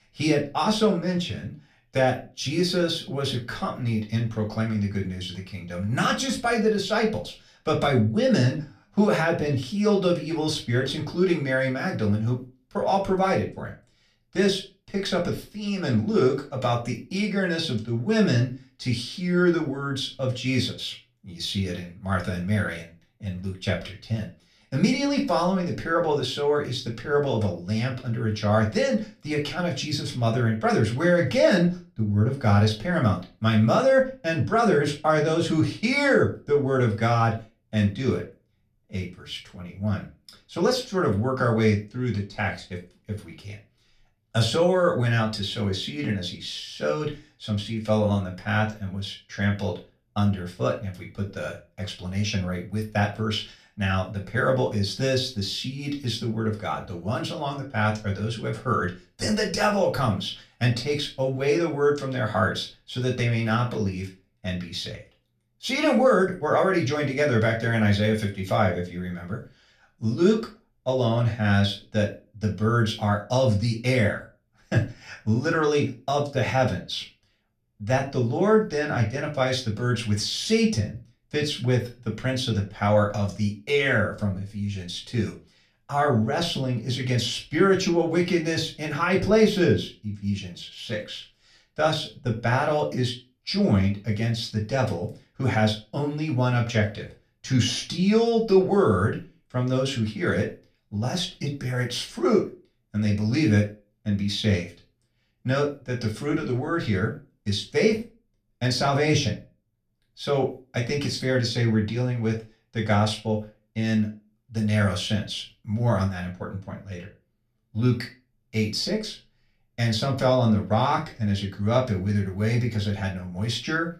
He had also mentioned that Jesus was accompanied in proclaiming the good news of the kingdom, not just by the disciples, but by women who had been healed of evil spirits, including Mary Magdalene, who all provided for him. This picks up a theme in Luke about the eagerness of the women to hear the words of Jesus you see it in martha and mary and in, in luke chapter 10 immediately following the parable of the sower is the parable of a lamp under a jar then the account of jesus mother and brothers where again the word of god is paramount my mother and brothers are those who hear the word of god and do it 8 verse 21 so let's sort of work our way through the text if, if we can a sower went out to sow his seed and as he sowed some seed fell along the path and was trampled. Underfoot. And if we put the explanation right with that verse, now the parable is this the seed is the word of God. The ones along the path are those who have heard. Then the devil comes and takes away the word from their hearts so that they may not believe and be saved. Seed and word were already joined together back there in Isaiah 55, if you remember. Luke alone has that the birds are of the air, literally of the heavens. That the Lord then identifies the birds with Satan fits with the prince of the power of the air from Ephesians 2. Our wrestling is against spiritual wickedness in high places, Ephesians 6. Thus, the battle is joined against the devil, who has only one objective to steal the word from those who hear it, lest it bear its fruit and they believe it and be saved. Note that the fruit of the word here. Is faith, and salvation. So I think it's fair to say we're dealing with the gospel in the narrow sense. More on that important point later. Luke, eight six, and some fell on the rock, and as it grew up, it withered away because it had no moisture.